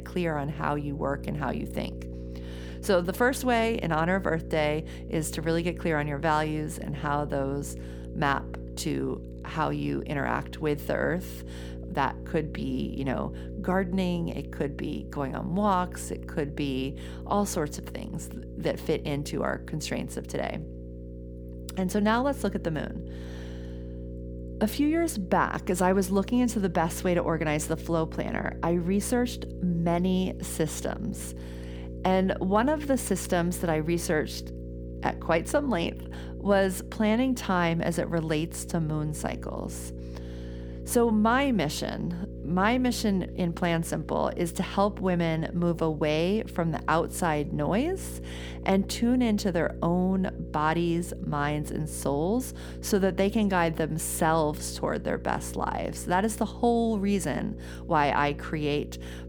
clear on how you work and how you think so, the first way in honor of Earth Day is to really get clear on your values and how those map to how you interact with the Earth. That could be, you know, gardening, it could be going on walks, it could be all sorts of things that fit into our constraints of today. And so, now let's look at the moon. A few years back, as I was looking into the best way to organize the flow planner, I researched many systems. And one of the systems that I researched at quite some length was planning time as it relates to moon cycles. So, my mission, my mission in Plan Simple is to help women move away from the outside noise and tune into their own bodies, minds, and souls so that they can guide themselves toward their best lives. That is the whole reason why I create.